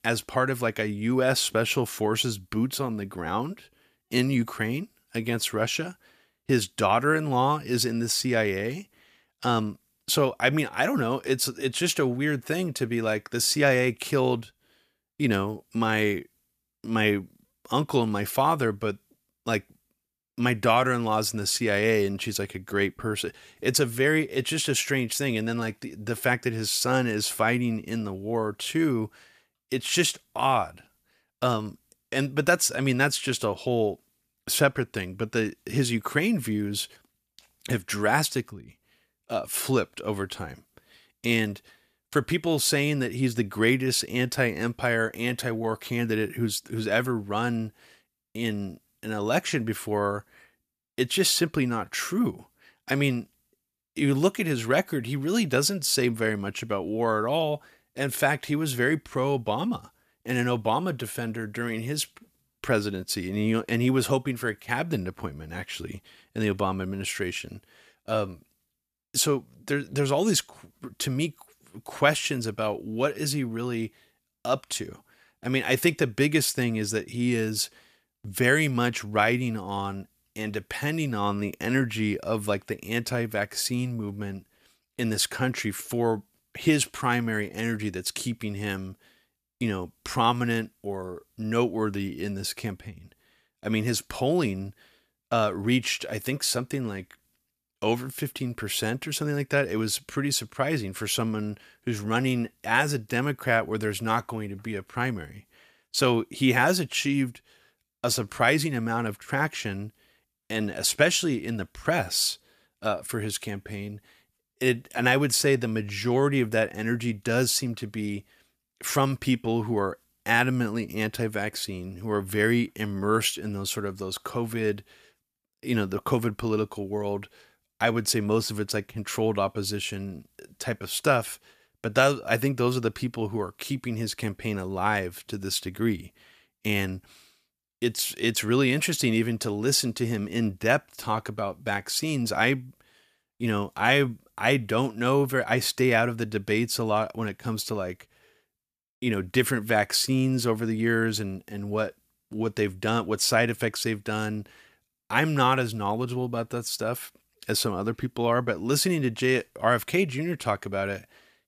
as part of like a U.S. special forces boots on the ground in Ukraine against Russia. His daughter-in-law is in the CIA. Um, so I mean, I don't know. It's it's just a weird thing to be like the CIA killed, you know, my my uncle and my father, but like my daughter-in-law's in the cia and she's like a great person it's a very it's just a strange thing and then like the, the fact that his son is fighting in the war too it's just odd um and but that's i mean that's just a whole separate thing but the his ukraine views have drastically uh, flipped over time and for people saying that he's the greatest anti-empire anti-war candidate who's who's ever run in an election before it's just simply not true. I mean, you look at his record, he really doesn't say very much about war at all. In fact, he was very pro Obama and an Obama defender during his presidency and he, and he was hoping for a cabinet appointment actually in the Obama administration. Um, so there, there's all these to me questions about what is he really up to? I mean, I think the biggest thing is that he is Very much riding on and depending on the energy of like the anti vaccine movement in this country for his primary energy that's keeping him, you know, prominent or noteworthy in this campaign. I mean, his polling uh, reached, I think, something like over 15% or something like that. It was pretty surprising for someone who's running as a Democrat where there's not going to be a primary. So he has achieved. A surprising amount of traction, and especially in the press, uh, for his campaign, it. And I would say the majority of that energy does seem to be from people who are adamantly anti-vaccine, who are very immersed in those sort of those COVID, you know, the COVID political world. I would say most of it's like controlled opposition type of stuff. But that, I think those are the people who are keeping his campaign alive to this degree, and. It's it's really interesting even to listen to him in depth talk about vaccines. I you know, I I don't know very I stay out of the debates a lot when it comes to like, you know, different vaccines over the years and, and what what they've done what side effects they've done. I'm not as knowledgeable about that stuff as some other people are, but listening to J RFK Jr. talk about it,